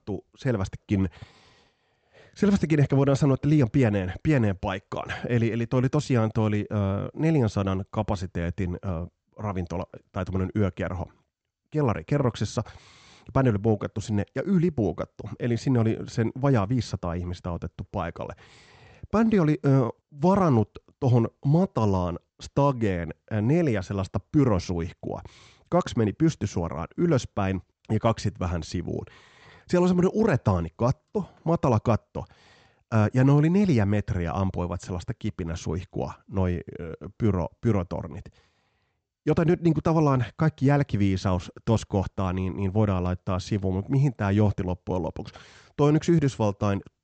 selvästikin, Selvästikin ehkä voidaan sanoa, että liian pieneen, pieneen paikkaan. Eli, eli oli tosiaan oli, äh, 400 kapasiteetin äh, ravintola tai yökerho, kellarikerroksessa. kerroksessa oli puukattu sinne ja yli boukattu. Eli sinne oli sen vajaa 500 ihmistä otettu paikalle. Bändi oli ö, varannut tuohon matalaan stageen neljä sellaista pyrosuihkua. Kaksi meni pystysuoraan ylöspäin ja kaksi vähän sivuun. Siellä oli semmoinen uretaani katto, matala katto. Ö, ja ne oli neljä metriä ampoivat sellaista kipinäsuihkua, noi ö, pyro, pyrotornit jota nyt niin kuin tavallaan kaikki jälkiviisaus tuossa kohtaa, niin, niin, voidaan laittaa sivuun, mutta mihin tämä johti loppujen lopuksi. Toi on yksi Yhdysvaltain